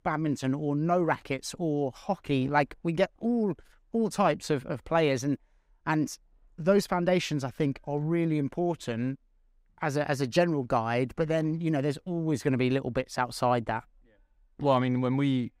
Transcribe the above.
badminton or no rackets or hockey, like we get all all types of, of players and and those foundations I think are really important as a as a general guide, but then you know there's always going to be little bits outside that well I mean when we